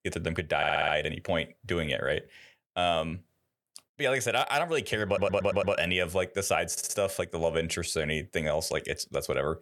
of them could die at any point doing it right um but yeah like i said i, I don't really care about any of like the side stuff like the love interests or anything else like it's that's whatever